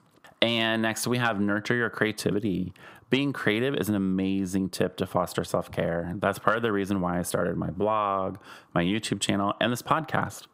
And next, we have nurture your creativity. Being creative is an amazing tip to foster self care. That's part of the reason why I started my blog, my YouTube channel, and this podcast.